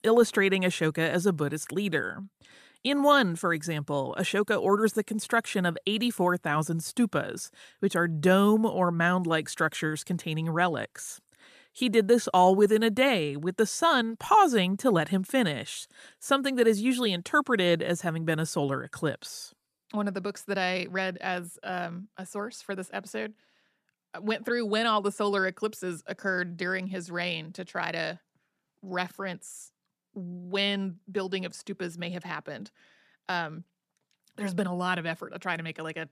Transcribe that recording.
illustrating Ashoka as a Buddhist leader. In one, for example, Ashoka orders the construction of 84,000 stupas, which are dome or mound like structures containing relics. He did this all within a day, with the sun pausing to let him finish, something that is usually interpreted as having been a solar eclipse. One of the books that I read as um, a source for this episode I went through when all the solar eclipses occurred during his reign to try to reference when building of stupas may have happened. Um, there's been a lot of effort to try to make it like a